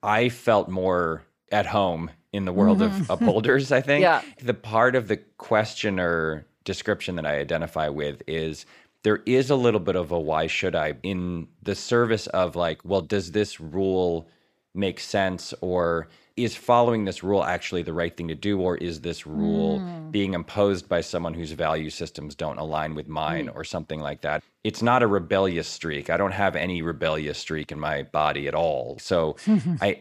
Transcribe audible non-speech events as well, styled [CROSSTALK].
I felt more at home in the world mm-hmm. of upholders, [LAUGHS] I think. Yeah. The part of the questioner description that I identify with is there is a little bit of a, why should I, in the service of like, well, does this rule make sense or. Is following this rule actually the right thing to do, or is this rule mm. being imposed by someone whose value systems don't align with mine, mm. or something like that? It's not a rebellious streak. I don't have any rebellious streak in my body at all. So [LAUGHS] I,